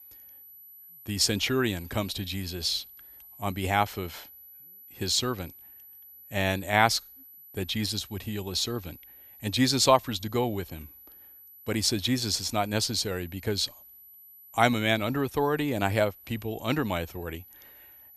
the centurion comes to jesus on behalf of his servant and ask that Jesus would heal his servant. And Jesus offers to go with him. But he says, Jesus, it's not necessary because I'm a man under authority and I have people under my authority.